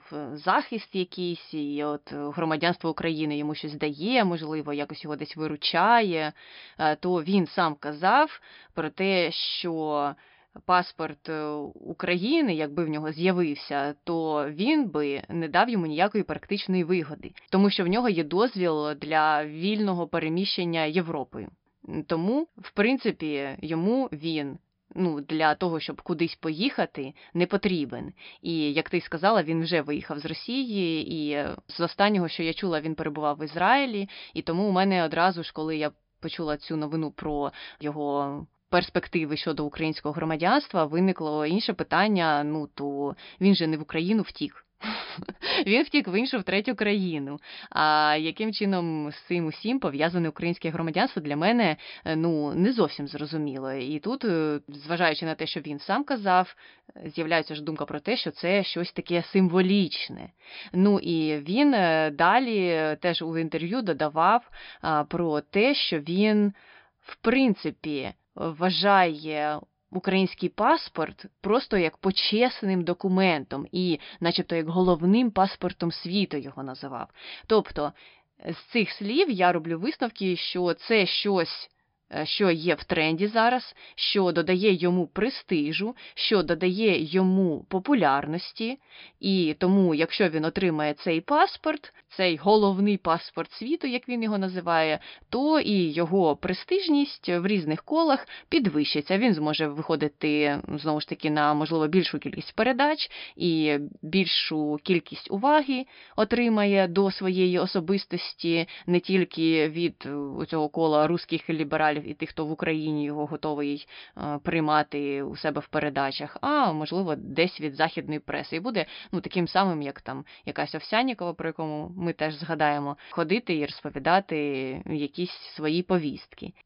захист якийсь, і от громадянство України йому щось дає, можливо, якось його десь виручає, то він сам казав про те, що. Паспорт України, якби в нього з'явився, то він би не дав йому ніякої практичної вигоди, тому що в нього є дозвіл для вільного переміщення Європи. Тому, в принципі, йому він ну, для того, щоб кудись поїхати, не потрібен. І як ти сказала, він вже виїхав з Росії. І з останнього, що я чула, він перебував в Ізраїлі. І тому у мене одразу ж, коли я почула цю новину про його. Перспективи щодо українського громадянства виникло інше питання. Ну, то він же не в Україну втік. Він втік в іншу, в третю країну. А яким чином з цим усім пов'язане українське громадянство для мене ну, не зовсім зрозуміло. І тут, зважаючи на те, що він сам казав, з'являється ж думка про те, що це щось таке символічне. Ну і він далі теж у інтерв'ю додавав про те, що він в принципі. Вважає український паспорт просто як почесним документом і, начебто, як головним паспортом світу, його називав. Тобто з цих слів я роблю висновки, що це щось, що є в тренді зараз, що додає йому престижу, що додає йому популярності, і тому, якщо він отримає цей паспорт. Цей головний паспорт світу, як він його називає, то і його престижність в різних колах підвищиться. Він зможе виходити знову ж таки на можливо більшу кількість передач і більшу кількість уваги отримає до своєї особистості, не тільки від цього кола русських лібералів і тих, хто в Україні його готовий приймати у себе в передачах, а можливо десь від західної преси, і буде ну таким самим, як там якась овсянікова, про якому ми теж згадаємо ходити і розповідати якісь свої повістки.